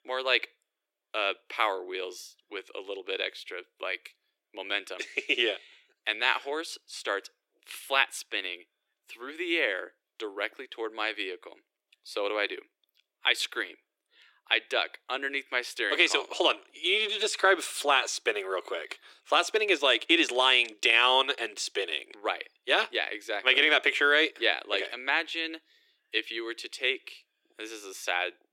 More like a uh, Power Wheels with a little bit extra, like momentum. yeah, and that horse starts flat spinning through the air directly toward my vehicle so what do i do i scream i duck underneath my steering okay column. so hold on you need to describe flat spinning real quick flat spinning is like it is lying down and spinning right yeah yeah exactly am i getting that picture right yeah like okay. imagine if you were to take this is a sad